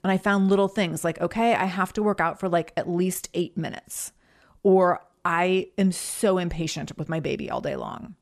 and i found little things like okay i have to work out for like at least eight minutes or i am so impatient with my baby all day long